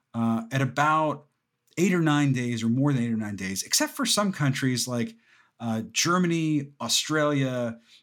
uh, at about eight or nine days or more than eight or nine days, except for some countries like uh, Germany, Australia,